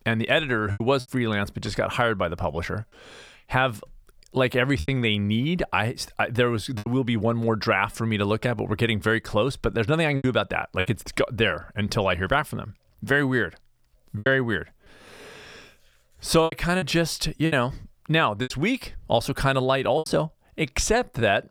and the editor who was freelance but just got hired by the publisher have like everything they need. I, I there was there will be one more draft for me to look at, but we're getting very close. But there's nothing I can do about that. Like it's got there until I hear back from them. Very weird. Very weird so i kind of just you know now this week also kind of light also except that